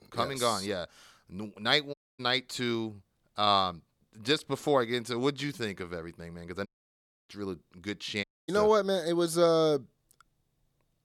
come and go. gone. Come yes. and gone, yeah. Night one, night two. Um, just before i get into what do you think of everything man because i know really good chance you to- know what man it was